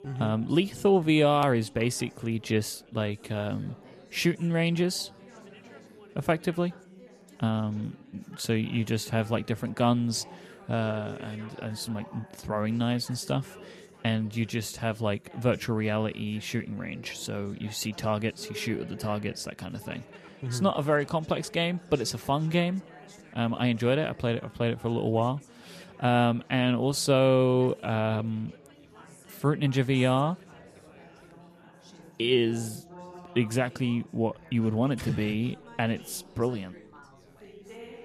Um, Lethal VR is basically just like um, shooting ranges, effectively. Um, so you just have like different guns uh, and and some like throwing knives and stuff, and you just have like virtual reality shooting range. So you see targets, you shoot at the targets, that kind of thing. Mm-hmm. It's not a very complex game, but it's a fun game. Um, I enjoyed it. I played it. I played it for a little while, um, and also um, Fruit Ninja VR is exactly what you would want it to be, and it's brilliant.